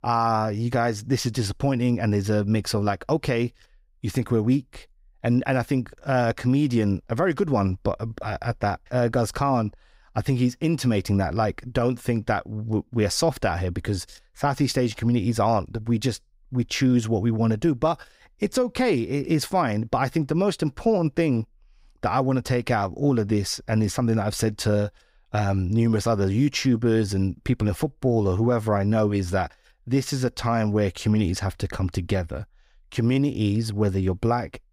uh, you guys, this is disappointing. And there's a mix of like, okay, you think we're weak, and and I think a uh, comedian, a very good one, but uh, at that, uh, Gaz Khan, I think he's intimating that like, don't think that w- we are soft out here because Southeast Asian communities aren't. We just we choose what we want to do, but it's okay, it's fine. But I think the most important thing that I want to take out of all of this, and it's something that I've said to um, numerous other YouTubers and people in football or whoever I know, is that this is a time where communities have to come together. Communities, whether you're black,